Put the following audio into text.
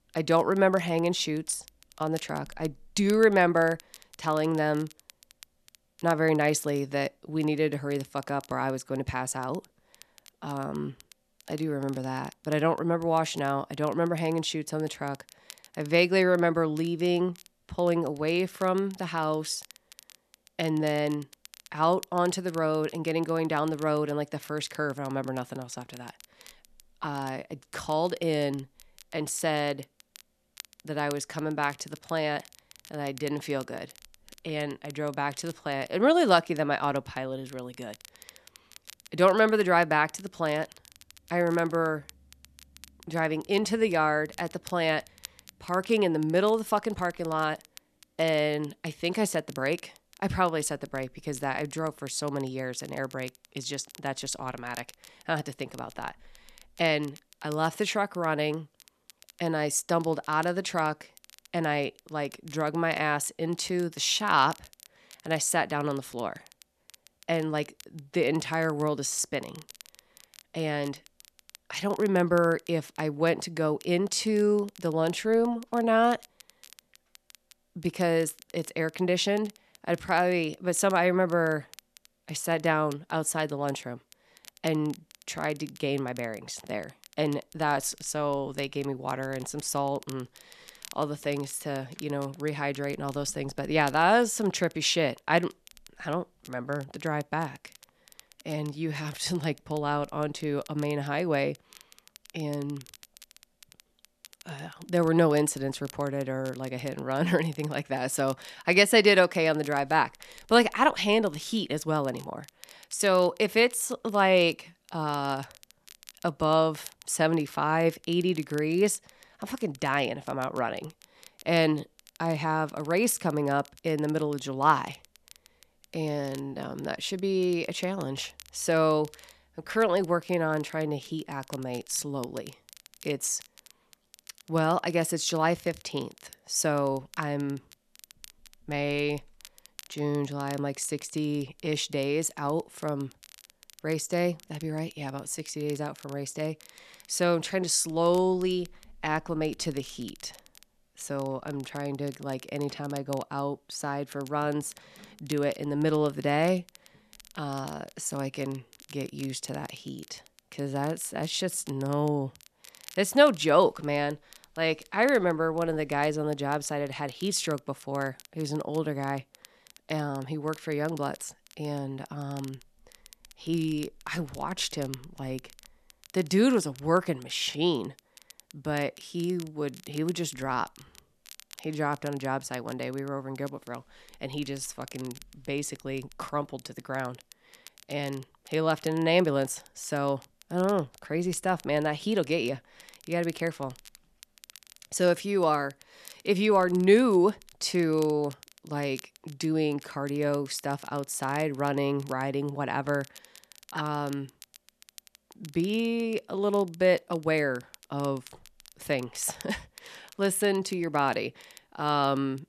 I don't remember hanging shoots on the truck. I do remember. Telling them not very nicely that we needed to hurry the fuck up or I was going to pass out. Um, I do remember that, but I don't remember washing out. I don't remember hanging chutes on the truck. I vaguely remember leaving, pulling away from the house and then out onto the road and getting going down the road and like the first curve. I don't remember nothing else after that. Uh, I called in and said that I was coming back to the plant and I didn't feel good. And I drove back to the plant. I'm really lucky that my autopilot is really good. I don't remember the drive back to the plant. I remember driving into the yard at the plant, parking in the middle of the fucking parking lot, and I think I set the brake. I probably set the brake because that I drove for so many years, and air brake is just that's just automatic. I don't have to think about that. And I left the truck running, and I stumbled out of the truck. And I like drug my ass into the shop and I sat down on the floor. And like the entire world is spinning. And I don't remember if I went to go into the lunchroom or not because it's air conditioned. I'd probably but some I remember I sat down outside the lunchroom and tried to gain my bearings there. And that's so they gave me water and some salt and all the things to you know rehydrate and all those things. but yeah, that was some trippy shit. I don't I don't remember the drive back and you have to like pull out onto a main highway and uh, there were no incidents reported or like a hit and run or anything like that. So I guess I did okay on the drive back. but like I don't handle the heat as well anymore. So if it's like uh, above 75, 80 degrees, I'm fucking dying if I'm out running. And I have a race coming up in the middle of July. And um, that should be a challenge. So I'm currently working on trying to heat acclimate slowly. It's, well, I guess it's July 15th. So I'm May, June, July. I'm like 60 ish days out from race day. That'd be right. Yeah, about 60 days out from race day. So I'm trying to slowly acclimate to the heat so i'm trying to like anytime i go outside for runs do it in the middle of the day uh, so i can get used to that heat because that's that's just no it's no joke man like i remember one of the guys on the job site had had heat stroke before he was an older guy um he worked for young Bloods. and um he i watched him like the dude was a working machine but he would he would just drop. He dropped on a job site one day. We were over in Gilbertville and he just fucking basically crumpled to the ground. And he left in an ambulance. So I don't know. Crazy stuff, man. That heat'll get you. You gotta be careful. So if you are if you are new to like doing cardio stuff outside, running, riding, whatever, um, be a little bit aware. Of things. Listen to your body. Um,